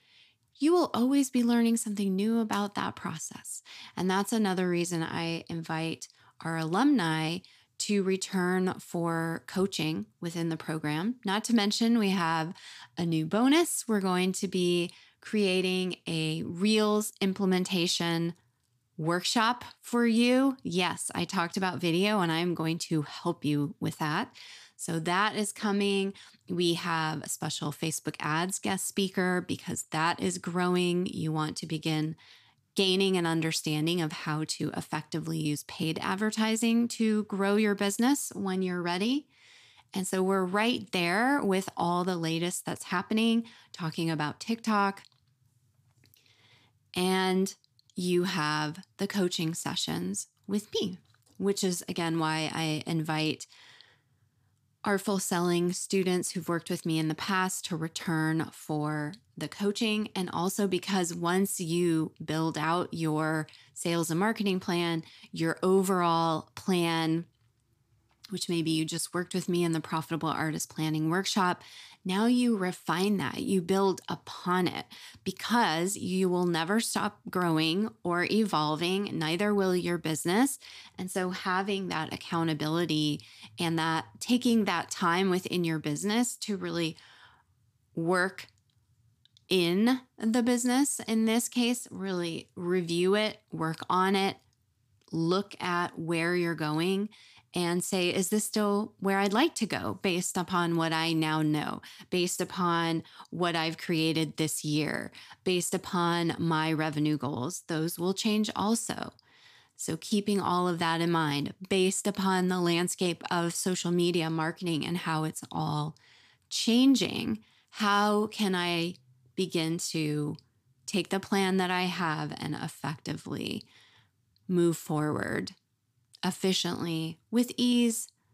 you will always be learning something new about that process. And that's another reason I invite our alumni to return for coaching within the program. Not to mention, we have a new bonus. We're going to be Creating a Reels implementation workshop for you. Yes, I talked about video and I'm going to help you with that. So, that is coming. We have a special Facebook ads guest speaker because that is growing. You want to begin gaining an understanding of how to effectively use paid advertising to grow your business when you're ready. And so, we're right there with all the latest that's happening, talking about TikTok and you have the coaching sessions with me which is again why I invite our full selling students who've worked with me in the past to return for the coaching and also because once you build out your sales and marketing plan your overall plan which maybe you just worked with me in the profitable artist planning workshop now you refine that, you build upon it because you will never stop growing or evolving, neither will your business. And so, having that accountability and that taking that time within your business to really work in the business in this case, really review it, work on it. Look at where you're going and say, Is this still where I'd like to go based upon what I now know, based upon what I've created this year, based upon my revenue goals? Those will change also. So, keeping all of that in mind, based upon the landscape of social media marketing and how it's all changing, how can I begin to take the plan that I have and effectively? Move forward efficiently with ease,